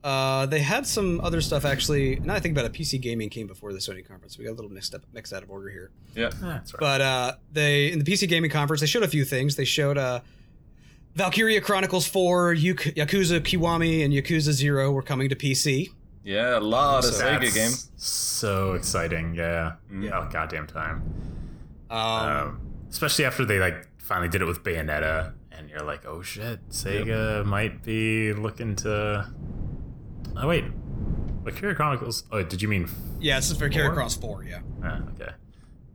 Uh, they had some other stuff actually, and I think about a PC gaming came before the Sony conference. We got a little mixed up, mixed out of order here. Yeah, yeah that's right. but uh, they in the PC gaming conference they showed a few things. They showed uh, Valkyria Chronicles Four, Yaku- Yakuza Kiwami, and Yakuza Zero were coming to PC. Yeah, a lot uh, of so. Sega games. So exciting! Yeah. yeah, oh goddamn time. Um, um, Especially after they like finally did it with Bayonetta, and you're like, oh shit, Sega yep. might be looking to. Oh wait, *Vikura Chronicles*. Oh, wait. did you mean? F- yeah, it's four? for Cross 4, Yeah. Uh, okay.